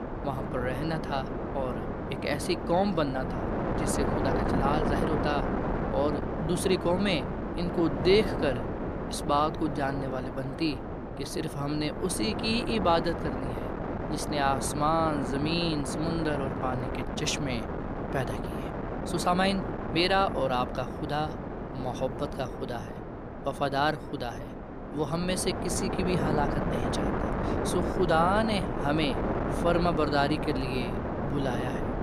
وہاں پر رہنا تھا اور ایک ایسی قوم بننا تھا جس سے خدا کا جلال ظاہر ہوتا اور دوسری قومیں ان کو دیکھ کر اس بات کو جاننے والے بنتی کہ صرف ہم نے اسی کی عبادت کرنی ہے جس نے آسمان زمین سمندر اور پانی کے چشمے پیدا کیے سسامائن میرا اور آپ کا خدا محبت کا خدا ہے وفادار خدا ہے وہ ہم میں سے کسی کی بھی ہلاکت نہیں چاہتا سو خدا نے ہمیں فرما برداری کے لیے بلایا ہے